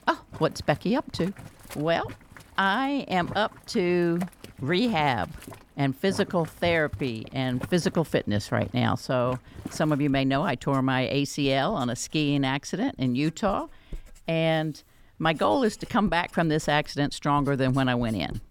"Oh, what's Becky up to?" Well, I am up to rehab and physical therapy and physical fitness right now. So, some of you may know I tore my ACL on a skiing accident in Utah, and my goal is to come back from this accident stronger than when I went in.